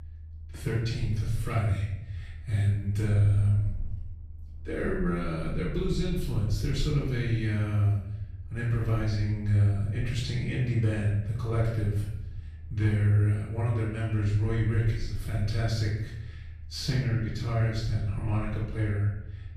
the 13th of friday and um, they're, uh, they're blues influenced. They're sort of a, uh, an improvising, uh, interesting indie band, The Collective. Uh, one of their members, Roy Rick, is a fantastic singer, guitarist, and harmonica player.